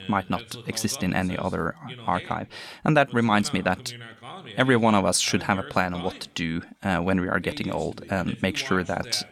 might not exist in any other archive. And that reminds me that. Every one of us should have a plan on what to do uh, when we are getting old and make sure that